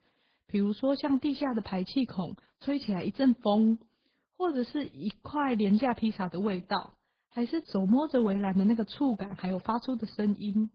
，比如说像地下的排气孔吹起来一阵风，或者是一块廉价披萨的味道，还是手摸着围栏的那个触感，还有发出的声音。